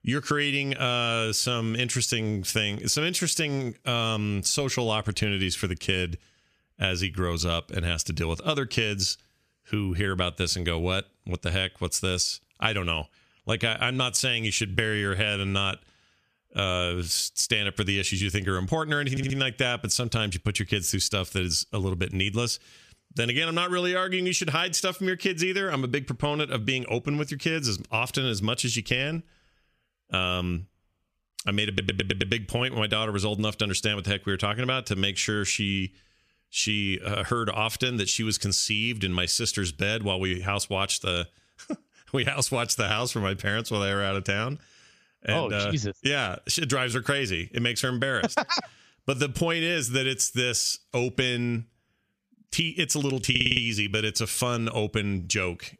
you're creating uh, some interesting thing, some interesting um, social opportunities for the kid. As he grows up and has to deal with other kids who hear about this and go, What? What the heck? What's this? I don't know. Like, I, I'm not saying you should bury your head and not uh, stand up for the issues you think are important or anything like that, but sometimes you put your kids through stuff that is a little bit needless. Then again, I'm not really arguing you should hide stuff from your kids either. I'm a big proponent of being open with your kids as often as much as you can. Um, I made a big point when my daughter was old enough to understand what the heck we were talking about to make sure she. She uh, heard often that she was conceived in my sister's bed while we house watched the we house the house for my parents while they were out of town. And, oh Jesus! Uh, yeah, it drives her crazy. It makes her embarrassed. but the point is that it's this open. Te- it's a little teasy, but it's a fun open joke